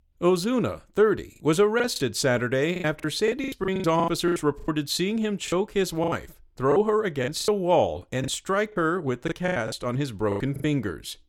Ozuna, 30, was arrested Saturday after Sandy Springs officers reported seeing him choke his wife. Throw her against a wall and strike her with the cast on his broken fingers.